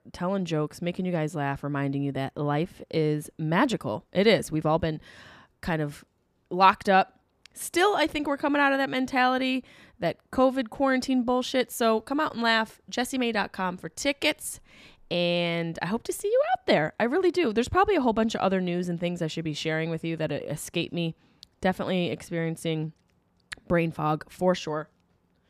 telling jokes making you guys laugh reminding you that life is magical it is we've all been kind of locked up still i think we're coming out of that mentality that covid quarantine bullshit so come out and laugh jessiemay.com for tickets and i hope to see you out there i really do there's probably a whole bunch of other news and things i should be sharing with you that escape me definitely experiencing brain fog for sure